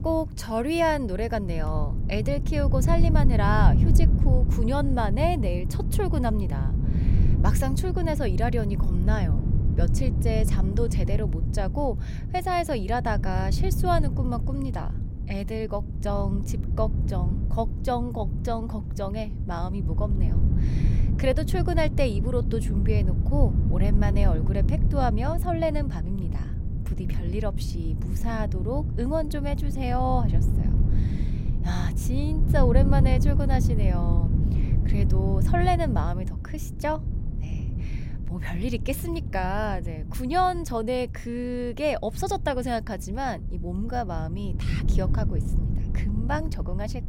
절위한 노래 같네요. 애들 키우고 살림하느라 휴직 후 9년 만에 내일 첫 출근합니다. 막상 출근해서 일하려니 겁나요. 며칠째 잠도 제대로 못 자고 회사에서 일하다가 실수하는 꿈만 꿉니다. 애들 걱정, 집 걱정, 걱정, 걱정, 걱정에 마음이 무겁네요. 그래도 출근할 때 입으로 또 준비해 놓고 오랜만에 얼굴에 팩도 하며 설레는 밤입니다. 부디 별일 없이 무사하도록 응원 좀 해주세요. 하셨어요. 야, 진짜 오랜만에 출근하시네요. 그래도 설레는 마음이 더 크시죠? 네. 뭐 별일 있겠습니까? 네. 9년 전에 그게 없어졌다고 생각하지만 이 몸과 마음이 다 기억하고 있습니다. 금방 적응하실